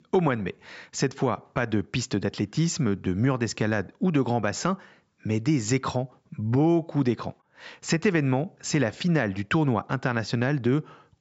au mois de mai. Cette fois, pas de pistes d'athlétisme, de murs d'escalade ou de grands bassins, mais des écrans, beaucoup d'écrans. Cet événement, c'est la finale du tournoi international de